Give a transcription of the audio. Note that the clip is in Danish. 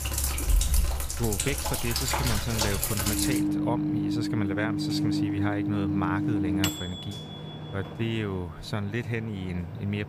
gå væk fra det, så skal man sådan lave fundamentalt om. I, så skal man lave så skal man sige, at vi har ikke noget marked længere for energi. Og det er jo sådan lidt hen i en, en mere